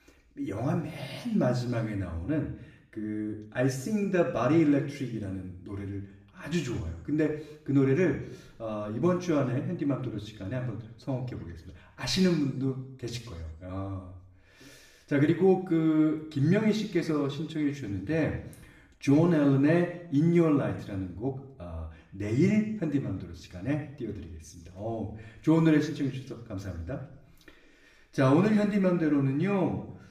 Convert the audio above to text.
영화 맨 마지막에 나오는 그, I sing the body electric 이라는 노래를 아주 좋아해요. 근데 그 노래를, 어, 이번 주 안에 현디맘 드로시 간에 한번 성혹해 보겠습니다. 아시는 분도 계실 거예요. 아. 자, 그리고 그, 김명희 씨께서 신청해 주셨는데, 존 앨런의 In Your l i g h 라는 곡, 어, 내일 현디맘대로 시간에 띄워드리겠습니다. 오, 좋은 노래 신청해 주셔서 감사합니다. 자, 오늘 현디맘대로는요, 어,